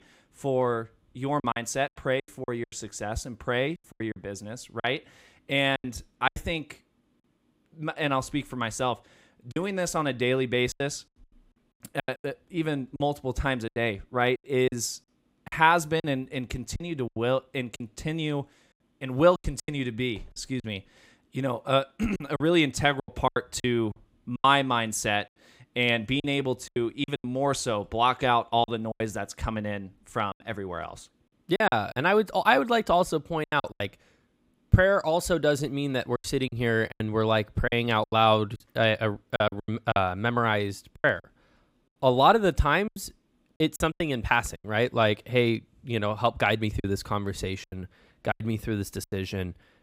for your mindset pray for your success and pray for your business right and i think and i'll speak for myself doing this on a daily basis uh, even multiple times a day right is has been and, and continue to will and continue and will continue to be excuse me you know a, a really integral part to my mindset and being able to even more so block out all the noise that's coming in from everywhere else yeah and i would i would like to also point out like prayer also doesn't mean that we're sitting here and we're like praying out loud a, a, a, a memorized prayer a lot of the times it's something in passing right like hey you know help guide me through this conversation guide me through this decision